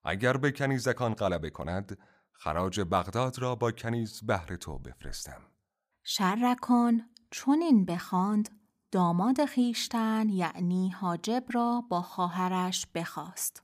اگر به کنیزکان غلبه کند خراج بغداد را با کنیز بهر تو بفرستم شرکان چون این بخاند داماد خیشتن یعنی حاجب را با خواهرش